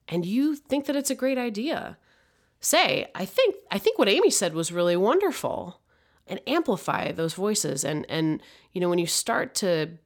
and you think that it's a great idea, say, I think I think what Amy said was really wonderful. And amplify those voices and and you know, when you start to